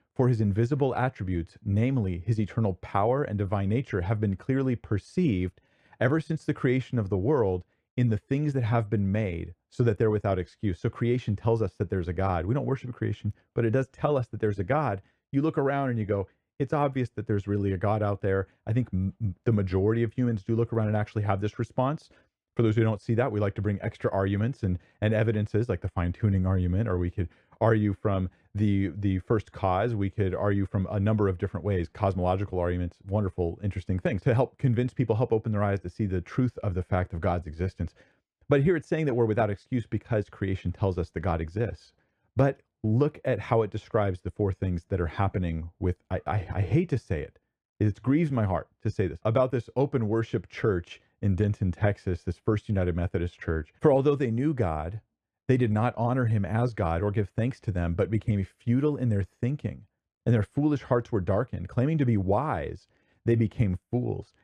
For his invisible attributes, namely his eternal power and divine nature, have been clearly perceived ever since the creation of the world in the things that have been made so that they're without excuse. So, creation tells us that there's a God. We don't worship creation, but it does tell us that there's a God. You look around and you go, it's obvious that there's really a God out there. I think the majority of humans do look around and actually have this response. For those who don't see that, we like to bring extra arguments and, and evidences like the fine-tuning argument, or we could argue from the the first cause, we could argue from a number of different ways, cosmological arguments, wonderful, interesting things to help convince people, help open their eyes to see the truth of the fact of God's existence. But here it's saying that we're without excuse because creation tells us that God exists. But look at how it describes the four things that are happening with I, I, I hate to say it. It grieves my heart to say this about this open worship church in Denton Texas, this first United Methodist Church. for although they knew God, they did not honor him as God or give thanks to them but became futile in their thinking and their foolish hearts were darkened claiming to be wise, they became fools